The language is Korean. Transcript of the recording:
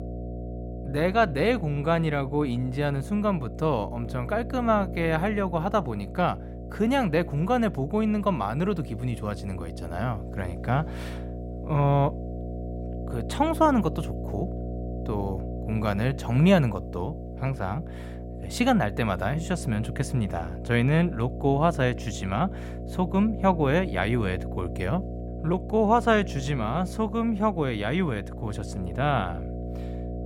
내가 내 공간이라고 인지하는 순간부터 엄청 깔끔하게 하려고 하다 보니까 그냥 내 공간을 보고 있는 것만으로도 기분이 좋아지는 거 있잖아요. 그러니까 어, 그, 청소하는 것도 좋고, 또, 공간을 정리하는 것도 항상 시간 날 때마다 해주셨으면 좋겠습니다. 저희는 로꼬 화사의 주지마, 소금, 혁오의 야유에 듣고 올게요. 로꼬 화사의 주지마, 소금, 혁오의 야유에 듣고 오셨습니다.